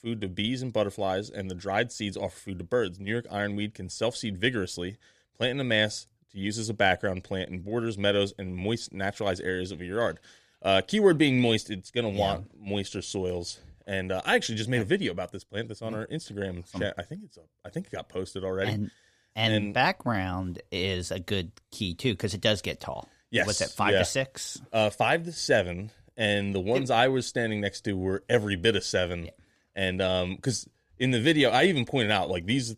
to bees and butterflies, and the dried seeds offer food to birds. New York Ironweed can self seed vigorously, plant in a mass to use as a background plant in borders, meadows, and moist, naturalized areas of your yard. Uh, Keyword being moist, it's going to yeah. want moister soils and uh, i actually just made a video about this plant that's on our instagram oh, chat. i think it's a, I think it got posted already and, and, and background is a good key too because it does get tall yes, what's it, yeah what's that five to six uh, five to seven and the ones it, i was standing next to were every bit of seven yeah. and um because in the video i even pointed out like these